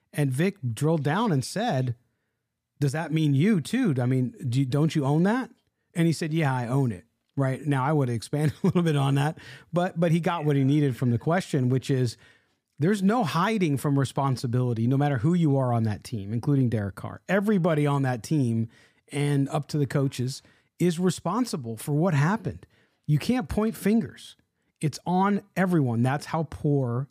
and Vic drilled down and said, Does that mean you too? I mean, do, don't you own that? And he said, Yeah, I own it. Right. Now, I would expand a little bit on that, but, but he got what he needed from the question, which is there's no hiding from responsibility, no matter who you are on that team, including Derek Carr. Everybody on that team and up to the coaches is responsible for what happened. You can't point fingers, it's on everyone. That's how poor